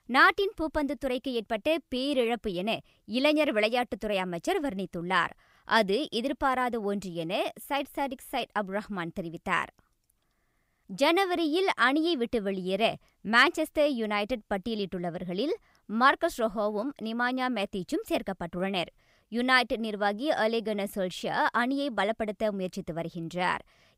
நாட்டின் பூப்பந்து துறைக்கு ஏற்பட்டு பேரிழப்பு என இளைஞர் விளையாட்டுத்துறை அமைச்சர் வர்ணித்துள்ளார் அது எதிர்பாராத ஒன்று என சைட் சாடிக் சைட் அப்ரஹ்மான் தெரிவித்தார் ஜனவரியில் அணியை விட்டு வெளியேற மான்செஸ்டர் யுனைடெட் பட்டியலிட்டுள்ளவர்களில் மார்க்கஸ் ரோஹாவும் நிமான்யா மேத்தீச்சும் சேர்க்கப்பட்டுள்ளனர் யுனைடெட் நிர்வாகி அலே கன அணியை பலப்படுத்த முயற்சித்து வருகின்றார்